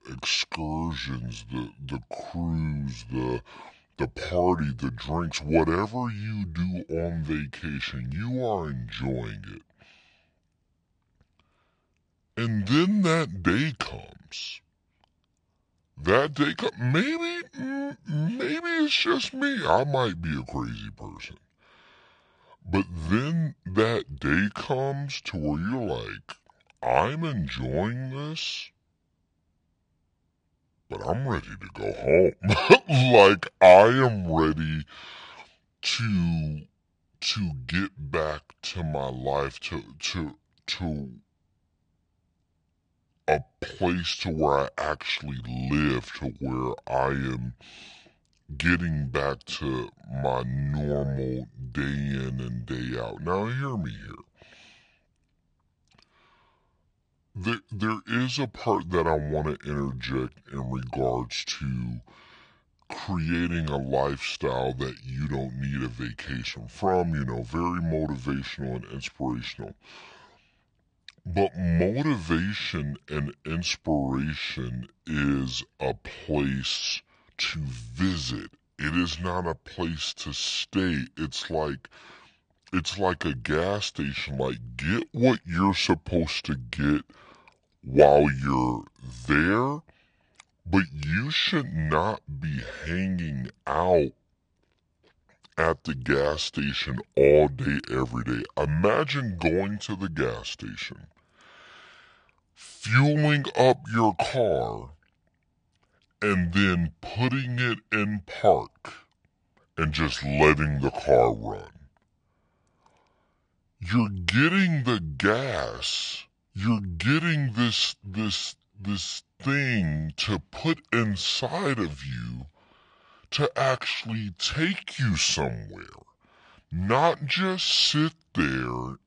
excursions, the the cruise, the the party, the drinks, whatever you do on vacation, you are enjoying it. And then that day comes. That day, come, maybe maybe it's just me. I might be a crazy person. But then that day comes to where you're like, I'm enjoying this, but I'm ready to go home. like I am ready to to get back to my life to to to a place to where I actually live to where I am getting back to my normal day in and day out. Now hear me here. There there is a part that I want to interject in regards to creating a lifestyle that you don't need a vacation from, you know, very motivational and inspirational but motivation and inspiration is a place to visit it is not a place to stay it's like, it's like a gas station like get what you're supposed to get while you're there but you should not be hanging out at the gas station all day every day imagine going to the gas station fueling up your car and then putting it in park and just letting the car run you're getting the gas you're getting this this this thing to put inside of you to actually take you somewhere not just sit there